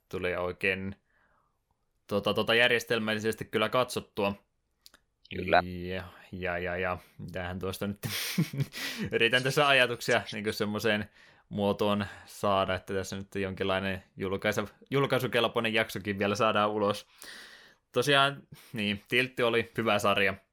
tuli oikein tuota, tuota järjestelmällisesti kyllä katsottua. Kyllä. Ja ja, ja, ja. tuosta nyt, yritän tässä ajatuksia niin semmoiseen muotoon saada, että tässä nyt jonkinlainen julkaisu, julkaisukelpoinen jaksokin vielä saadaan ulos. Tosiaan, niin, Tiltti oli hyvä sarja.